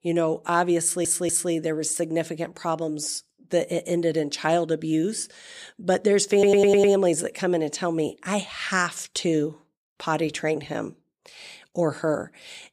you know, obviously there were significant problems that it ended in child abuse, but there's families that come in and tell me, I have to potty train him or her.